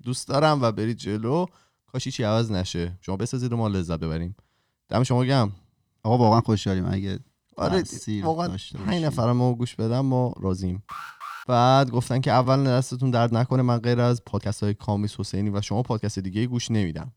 دوست دارم و برید جلو کاش هیچ عوض نشه شما بسازید ما لذت ببریم دم شما گم آقا واقعا خوشحالیم اگه آره نفر گوش بدم ما راضیم بعد گفتن که اول دستتون درد نکنه من غیر از پادکست های کامیس حسینی و شما پادکست دیگه گوش نمیدم